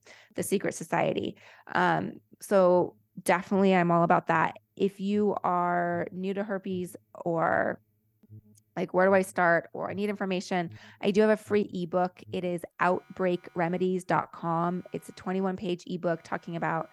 the secret society um so definitely I'm all about that if you are new to herpes or like where do I start or I need information I do have a free ebook it is outbreakremedies.com it's a 21 page ebook talking about